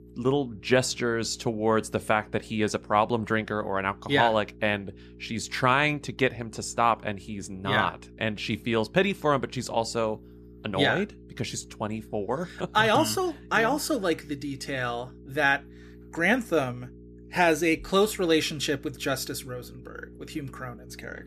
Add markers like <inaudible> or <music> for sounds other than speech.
little gestures towards the fact that he is a problem drinker or an alcoholic yeah. and she's trying to get him to stop and he's not. Yeah. And she feels pity for him, but she's also annoyed yeah. because she's 24. I also <laughs> yeah. I also like the detail that Grantham has a close relationship with Justice Rosenberg, with Hume Cronin's